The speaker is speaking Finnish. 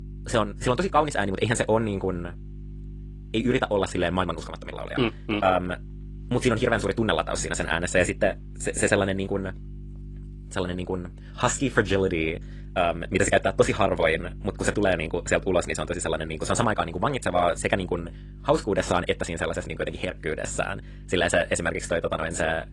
sillä on tosi kaunis ääni, mutta eihän se on niin kuin Ei yritä olla silleen maailman uskomattomilla oleja. Mm. Mm. Um, mutta siinä on hirveän suuri tunnelataus siinä sen äänessä, ja sitten se, se sellainen niin kun, sellainen niin husky fragility, um, mitä se käyttää tosi harvoin, mutta kun se tulee niin kun sieltä ulos, niin se on tosi sellainen, niin kun, se on samaan aikaan niin vangitsevaa sekä niin hauskuudessaan, että siinä sellaisessa niin jotenkin herkkyydessään. sillä se esimerkiksi toi, tota noin se